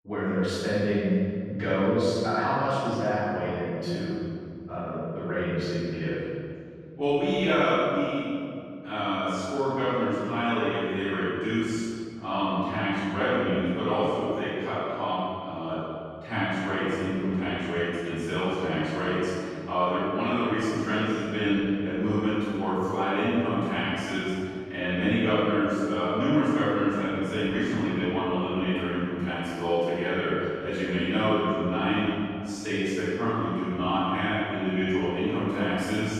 where their spending goes. Uh, how much does that weigh into uh, the ratings that you give? Well, we uh, we uh, score governors highly if they reduce um, tax revenues, but also if they cut top. Uh, tax rates income tax rates and sales tax rates uh, there one of the recent trends has been a movement toward flat income taxes and many governors uh, numerous governors have been saying recently they want to eliminate their income taxes altogether as you may know there's nine States that currently do not have individual income taxes,